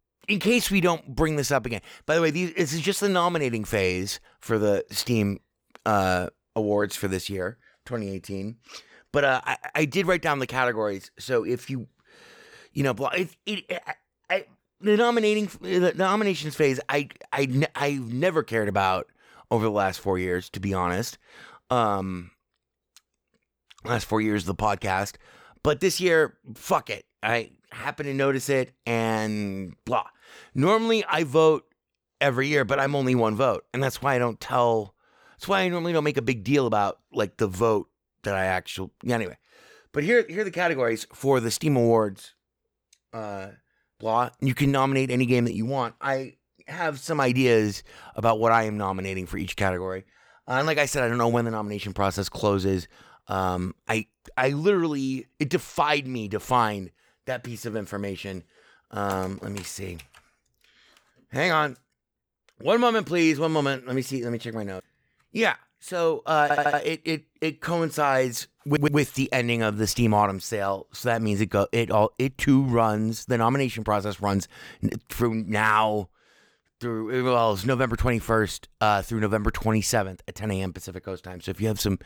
in case we don't bring this up again, by the way, these, this is just the nominating phase for the Steam uh, awards for this year, 2018. But uh I, I did write down the categories. So, if you, you know, if, it. it the nominating the nominations phase I n- i've never cared about over the last four years to be honest um last four years of the podcast but this year fuck it I happen to notice it and blah normally I vote every year but I'm only one vote and that's why I don't tell that's why I normally don't make a big deal about like the vote that i actually yeah, anyway but here here are the categories for the steam awards uh Blah. You can nominate any game that you want. I have some ideas about what I am nominating for each category. Uh, and like I said, I don't know when the nomination process closes. Um, I, I literally, it defied me to find that piece of information. Um, let me see. Hang on. One moment, please. One moment. Let me see. Let me check my notes. Yeah. So uh it, it, it coincides with the ending of the Steam Autumn sale. So that means it go it all it too runs the nomination process runs from through now through well it's November twenty first uh, through November twenty seventh at ten a.m. Pacific Coast Time. So if you have some